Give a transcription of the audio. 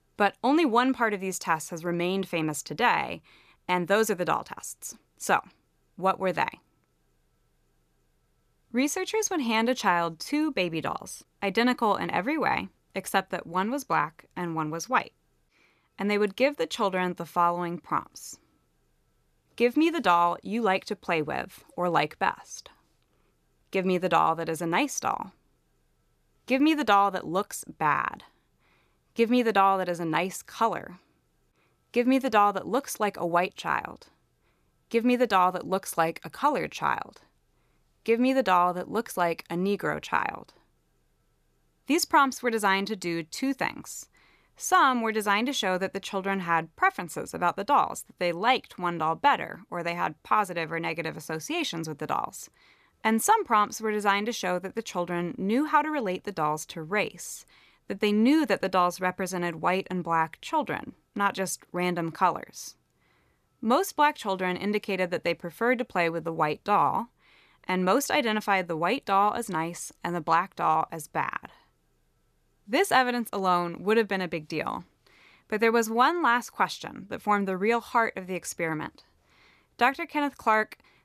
But only one part of these tests has remained famous today, and those are the doll tests. So, what were they? Researchers would hand a child two baby dolls, identical in every way, except that one was black and one was white. And they would give the children the following prompts Give me the doll you like to play with or like best, give me the doll that is a nice doll, give me the doll that looks bad. Give me the doll that is a nice color. Give me the doll that looks like a white child. Give me the doll that looks like a colored child. Give me the doll that looks like a Negro child. These prompts were designed to do two things. Some were designed to show that the children had preferences about the dolls, that they liked one doll better, or they had positive or negative associations with the dolls. And some prompts were designed to show that the children knew how to relate the dolls to race. That they knew that the dolls represented white and black children, not just random colors. Most black children indicated that they preferred to play with the white doll, and most identified the white doll as nice and the black doll as bad. This evidence alone would have been a big deal, but there was one last question that formed the real heart of the experiment. Dr. Kenneth Clark